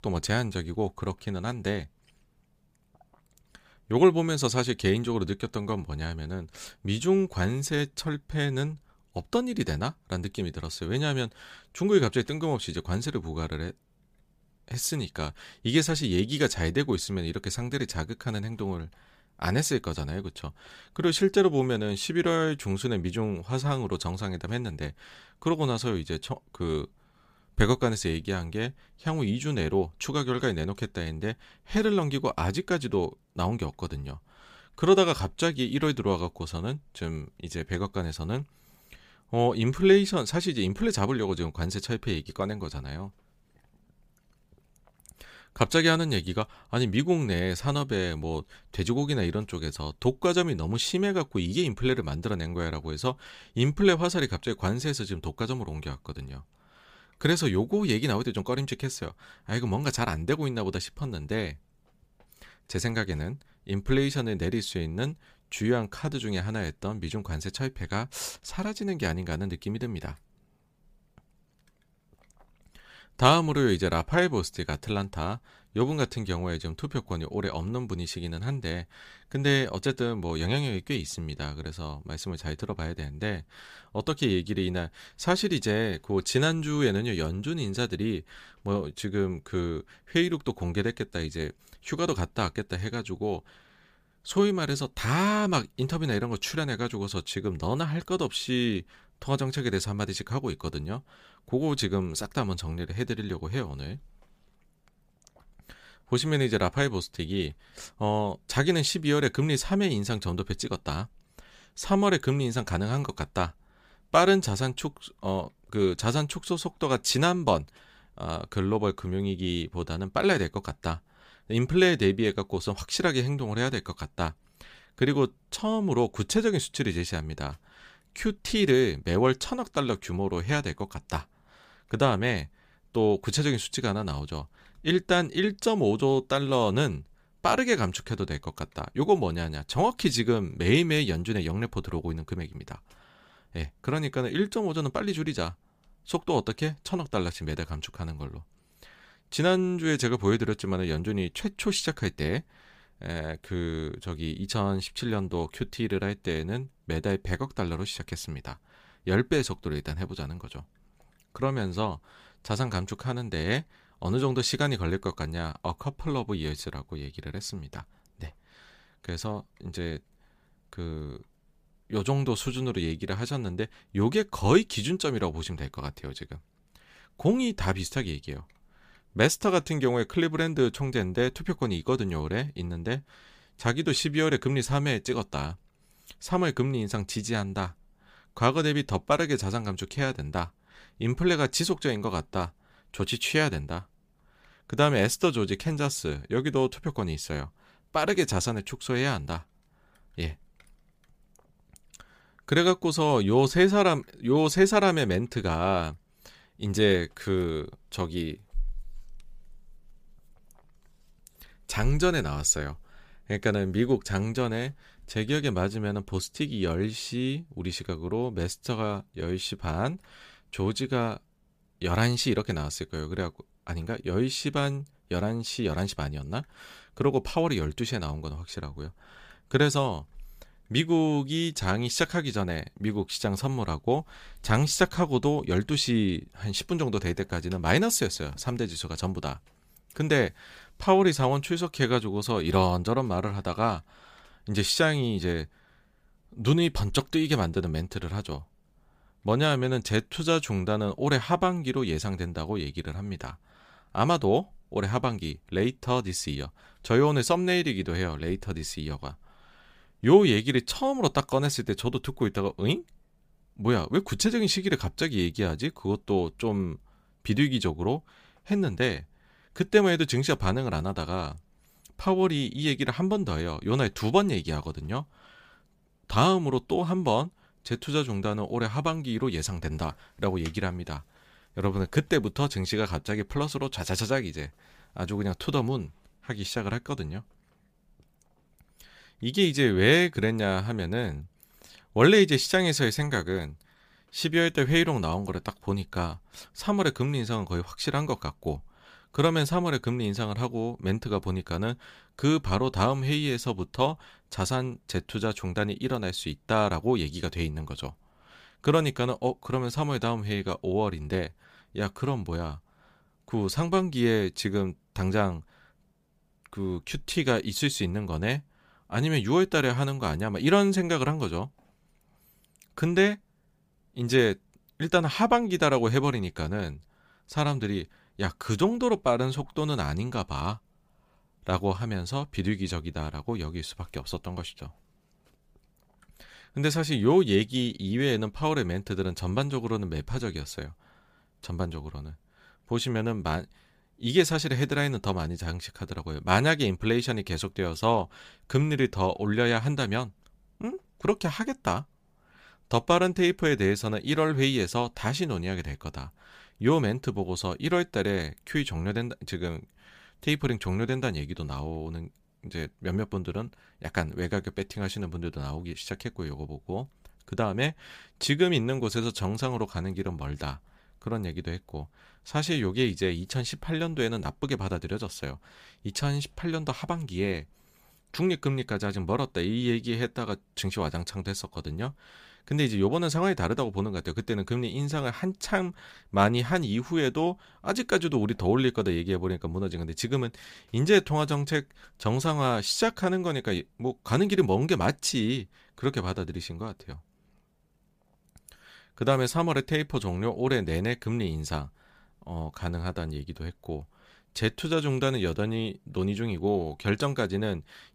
뭐 제한적이고 그렇기는 한데 이걸 보면서 사실 개인적으로 느꼈던 건 뭐냐면은 미중 관세 철폐는 없던 일이 되나? 라는 느낌이 들었어요. 왜냐하면 중국이 갑자기 뜬금없이 이제 관세를 부과를 했으니까 이게 사실 얘기가 잘 되고 있으면 이렇게 상대를 자극하는 행동을 안 했을 거잖아요. 그렇 그리고 실제로 보면은 11월 중순에 미중 화상으로 정상회담 했는데 그러고 나서 이제 처, 그 백악관에서 얘기한 게 향후 2주 내로 추가 결과에 내놓겠다 했는데 해를 넘기고 아직까지도 나온 게 없거든요. 그러다가 갑자기 1월 들어와 갖고서는 지금 이제 백악관에서는 어 인플레이션 사실 이제 인플레 잡으려고 지금 관세 철폐 얘기 꺼낸 거잖아요. 갑자기 하는 얘기가 아니 미국 내 산업에 뭐 돼지고기나 이런 쪽에서 독과점이 너무 심해갖고 이게 인플레를 만들어낸 거야 라고 해서 인플레 화살이 갑자기 관세에서 지금 독과점으로 옮겨왔거든요. 그래서 요거 얘기 나올 때좀 꺼림직했어요. 아 이거 뭔가 잘안 되고 있나보다 싶었는데 제 생각에는 인플레이션을 내릴 수 있는 주요한 카드 중에 하나였던 미중 관세 철폐가 사라지는 게 아닌가 하는 느낌이 듭니다. 다음으로 이제 라파엘 보스티 가틀란타 요분 같은 경우에 지금 투표권이 올해 없는 분이시기는 한데 근데 어쨌든 뭐 영향력이 꽤 있습니다. 그래서 말씀을 잘 들어봐야 되는데 어떻게 얘기를 이나 사실 이제 그 지난주에는요. 연준 인사들이 뭐 지금 그 회의록도 공개됐겠다. 이제 휴가도 갔다 왔겠다 해 가지고 소위 말해서 다막 인터뷰나 이런 거 출연해 가지고서 지금 너나 할것 없이 통화 정책에 대해서 한마디씩 하고 있거든요. 그거 지금 싹다 한번 정리를 해드리려고 해요, 오늘. 보시면 이제 라파이 보스틱이 어, 자기는 12월에 금리 3회 인상 전도표 찍었다. 3월에 금리 인상 가능한 것 같다. 빠른 자산 축소, 어, 그 자산 축소 속도가 지난번 어, 글로벌 금융이기보다는 빨라야 될것 같다. 인플레에 대비해 갖고서 확실하게 행동을 해야 될것 같다. 그리고 처음으로 구체적인 수치를 제시합니다. QT를 매월 천억 달러 규모로 해야 될것 같다. 그다음에 또 구체적인 수치가 하나 나오죠. 일단 1.5조 달러는 빠르게 감축해도 될것 같다. 요거 뭐냐냐? 정확히 지금 매일 매일 연준의역래포 들어오고 있는 금액입니다. 예, 그러니까는 1.5조는 빨리 줄이자. 속도 어떻게? 천억 달러씩 매달 감축하는 걸로. 지난주에 제가 보여드렸지만 연준이 최초 시작할 때그 저기 2017년도 QT를 할 때에는 매달 100억 달러로 시작했습니다. 10배의 속도로 일단 해보자는 거죠. 그러면서 자산 감축 하는데 어느 정도 시간이 걸릴 것 같냐? 어 커플러브 이어즈라고 얘기를 했습니다. 네, 그래서 이제 그요 정도 수준으로 얘기를 하셨는데 요게 거의 기준점이라고 보시면 될것 같아요 지금 공이 다 비슷하게 얘기해요. 메스터 같은 경우에 클리브랜드 총재인데 투표권이 있거든요, 래 있는데 자기도 12월에 금리 3회 찍었다. 3월 금리 인상 지지한다. 과거 대비 더 빠르게 자산 감축 해야 된다. 인플레가 지속적인 것 같다. 조치 취해야 된다. 그다음에 에스터 조지 캔자스 여기도 투표권이 있어요. 빠르게 자산을 축소해야 한다. 예. 그래 갖고서 요세 사람 요세 사람의 멘트가 이제 그 저기 장전에 나왔어요. 그러니까는 미국 장전에 제격에 기 맞으면은 보스틱이 10시 우리 시각으로 메스터가 10시 반 조지가 11시 이렇게 나왔을 거예요. 그래갖고, 아닌가? 10시 반, 11시, 11시 반이었나? 그러고, 파월이 12시에 나온 건 확실하고요. 그래서, 미국이 장이 시작하기 전에 미국 시장 선물하고, 장 시작하고도 12시 한 10분 정도 될 때까지는 마이너스였어요. 3대 지수가 전부다. 근데, 파월이 상원 출석해가지고서 이런저런 말을 하다가, 이제 시장이 이제 눈이 번쩍 뜨게 이 만드는 멘트를 하죠. 뭐냐하면은 재투자 중단은 올해 하반기로 예상된다고 얘기를 합니다. 아마도 올해 하반기, later this year. 저희 오늘 썸네일이기도 해요, later this year가. 이 얘기를 처음으로 딱 꺼냈을 때 저도 듣고 있다가, 응? 뭐야? 왜 구체적인 시기를 갑자기 얘기하지? 그것도 좀 비둘기적으로 했는데 그때만 해도 증시가 반응을 안 하다가 파월이 이 얘기를 한번 더요. 해 이날 두번 얘기하거든요. 다음으로 또한번 재투자 중단은 올해 하반기로 예상된다 라고 얘기를 합니다. 여러분은 그때부터 증시가 갑자기 플러스로 자자자작 이제 아주 그냥 투더문 하기 시작을 했거든요. 이게 이제 왜 그랬냐 하면은 원래 이제 시장에서의 생각은 12월 때 회의록 나온 거를 딱 보니까 3월에 금리 인상은 거의 확실한 것 같고 그러면 3월에 금리 인상을 하고 멘트가 보니까는 그 바로 다음 회의에서부터 자산 재투자 중단이 일어날 수 있다라고 얘기가 돼 있는 거죠. 그러니까는 어 그러면 3월 다음 회의가 5월인데 야 그럼 뭐야? 그 상반기에 지금 당장 그 QT가 있을 수 있는 거네? 아니면 6월달에 하는 거 아니야? 막 이런 생각을 한 거죠. 근데 이제 일단 하반기다라고 해버리니까는 사람들이 야, 그 정도로 빠른 속도는 아닌가 봐." 라고 하면서 비둘기적이다라고 여길 수밖에 없었던 것이죠. 근데 사실 요 얘기 이외에는 파월의 멘트들은 전반적으로는 매파적이었어요. 전반적으로는. 보시면은 마, 이게 사실 헤드라인은 더 많이 장식하더라고요. 만약에 인플레이션이 계속되어서 금리를 더 올려야 한다면, 음? 응? 그렇게 하겠다. 더 빠른 테이프에 대해서는 1월 회의에서 다시 논의하게 될 거다. 요 멘트 보고서 1월에 달 QE 종료된 지금 테이퍼링 종료된다는 얘기도 나오는 이제 몇몇 분들은 약간 외가격 베팅하시는 분들도 나오기 시작했고 이거 보고 그다음에 지금 있는 곳에서 정상으로 가는 길은 멀다 그런 얘기도 했고 사실 이게 이제 2018년도에는 나쁘게 받아들여졌어요 2018년도 하반기에 중립 금리까지 아직 멀었다 이 얘기 했다가 증시 와장창됐었거든요. 근데 이제 요번은 상황이 다르다고 보는 것 같아요. 그때는 금리 인상을 한참 많이 한 이후에도 아직까지도 우리 더 올릴 거다 얘기해버리니까 무너진 건데 지금은 인제통화정책 정상화 시작하는 거니까 뭐 가는 길이 먼게 맞지 그렇게 받아들이신 것 같아요. 그 다음에 3월에 테이퍼 종료 올해 내내 금리 인상 어 가능하다는 얘기도 했고 재투자 중단은 여전히 논의 중이고 결정까지는